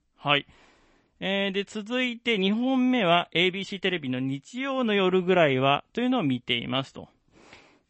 はい。で続いて2本目は ABC テレビの「日曜の夜ぐらいは」というのを見ていますと